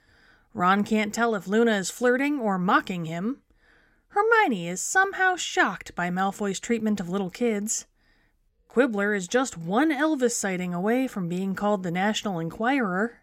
Ron can't tell if Luna is flirting or mocking him. Hermione is somehow shocked by Malfoy's treatment of little kids. Quibbler is just one Elvis sighting away from being called the National Enquirer.